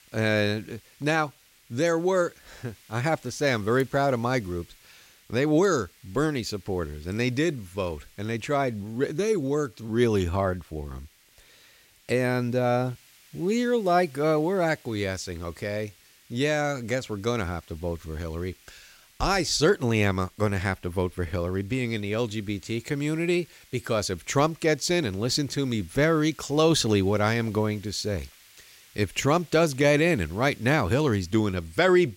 uh, now there were i have to say i'm very proud of my groups they were bernie supporters and they did vote and they tried they worked really hard for him and uh, we're like uh, we're acquiescing okay. Yeah, I guess we're going to have to vote for Hillary. I certainly am going to have to vote for Hillary being in the LGBT community because if Trump gets in and listen to me very closely what I am going to say. If Trump does get in and right now Hillary's doing a very